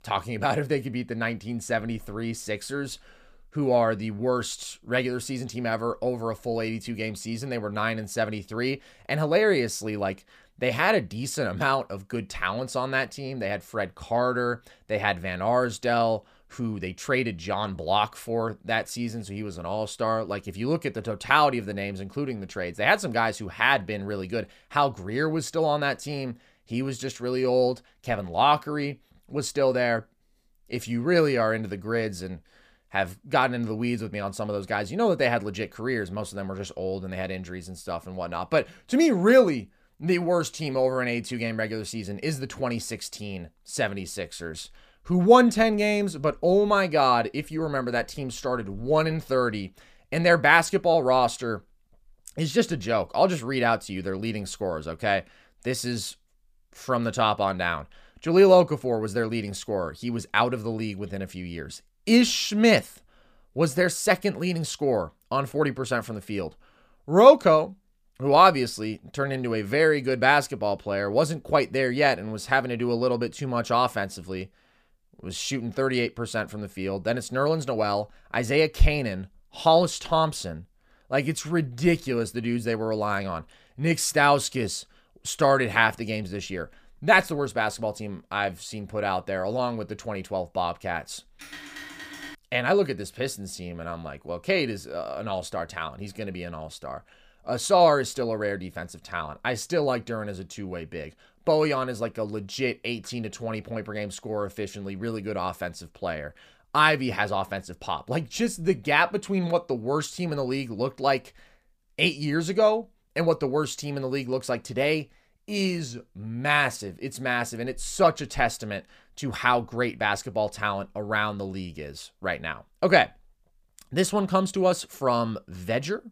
talking about if they could beat the 1973 Sixers, who are the worst regular season team ever over a full 82 game season. They were nine and 73. And hilariously, like they had a decent amount of good talents on that team. They had Fred Carter, they had Van Arsdell, who they traded John Block for that season. So he was an all star. Like if you look at the totality of the names, including the trades, they had some guys who had been really good. Hal Greer was still on that team. He was just really old. Kevin Lockery was still there. If you really are into the grids and have gotten into the weeds with me on some of those guys, you know that they had legit careers. Most of them were just old and they had injuries and stuff and whatnot. But to me, really, the worst team over an A2 game regular season is the 2016 76ers, who won 10 games. But oh my God, if you remember, that team started 1 in 30, and their basketball roster is just a joke. I'll just read out to you their leading scorers, okay? This is. From the top on down, Jaleel Okafor was their leading scorer. He was out of the league within a few years. Ish Smith was their second leading scorer on 40% from the field. Rocco, who obviously turned into a very good basketball player, wasn't quite there yet and was having to do a little bit too much offensively, it was shooting 38% from the field. Then it's Nurlands Noel, Isaiah Kanan, Hollis Thompson. Like, it's ridiculous the dudes they were relying on. Nick Stauskas. Started half the games this year. That's the worst basketball team I've seen put out there, along with the 2012 Bobcats. And I look at this Pistons team and I'm like, well, Kate is uh, an all star talent. He's going to be an all star. Asar is still a rare defensive talent. I still like Durin as a two way big. Boeon is like a legit 18 to 20 point per game scorer, efficiently, really good offensive player. Ivy has offensive pop. Like just the gap between what the worst team in the league looked like eight years ago and what the worst team in the league looks like today is massive. It's massive and it's such a testament to how great basketball talent around the league is right now. Okay. This one comes to us from Vegger.